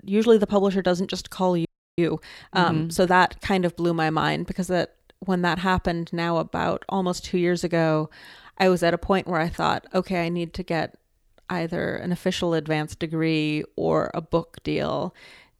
usually the publisher doesn't just call you um, mm-hmm. so that kind of blew my mind because that when that happened now about almost two years ago I was at a point where I thought okay I need to get either an official advanced degree or a book deal